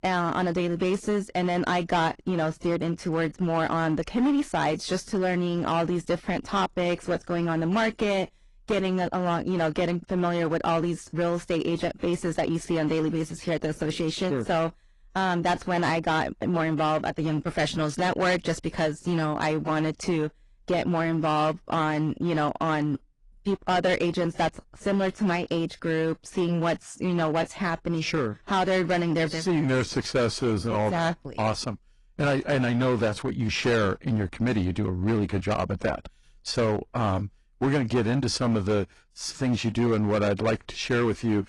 uh, on a daily basis. And then I got you know steered in towards more on the committee sides, just to learning all these different topics, what's going on in the market getting along you know getting familiar with all these real estate agent faces that you see on a daily basis here at the association sure. so um, that's when i got more involved at the young professionals network just because you know i wanted to get more involved on you know on other agents that's similar to my age group seeing what's you know what's happening sure. how they're running their business seeing their successes and exactly. all that awesome and i and i know that's what you share in your committee you do a really good job at that so um we're going to get into some of the things you do and what I'd like to share with you